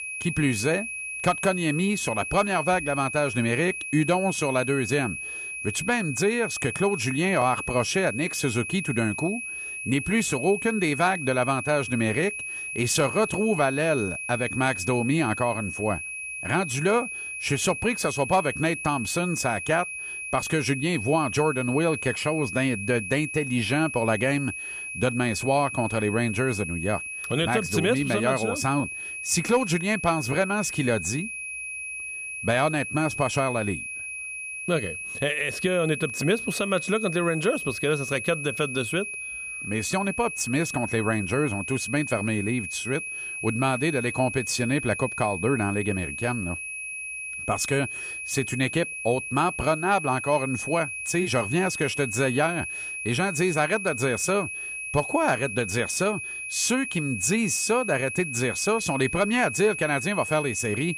Qui plus est? Konmi sur la première vague l'avantage numérique Udon sur la deuxième Veux-tu même dire ce que Claude Julien a reproché à Nick Suzuki tout d'un coup Il n'est plus sur aucune des vagues de l'avantage numérique et se retrouve à l'aile avec Max Domi encore une fois. Rendu là, je suis surpris que ça soit pas avec Nate Thompson, ça a 4, parce que Julien voit en Jordan Will quelque chose d'in, de, d'intelligent pour la game de demain soir contre les Rangers de New York. On Max est optimiste, Joumi, pour meilleur ça au là? centre. Si Claude Julien pense vraiment ce qu'il a dit, ben honnêtement c'est pas cher la livre. Ok. Est-ce qu'on est optimiste pour ce match-là contre les Rangers parce que là ça serait quatre défaites de suite? Mais si on n'est pas optimiste contre les Rangers, on peut aussi bien de fermer les livres tout de suite ou demander d'aller de compétitionner pour la Coupe Calder dans la Ligue américaine. Là. Parce que c'est une équipe hautement prenable, encore une fois. T'sais, je reviens à ce que je te disais hier. Les gens disent arrête de dire ça. Pourquoi arrête de dire ça? Ceux qui me disent ça, d'arrêter de dire ça, sont les premiers à dire le Canadien va faire les séries.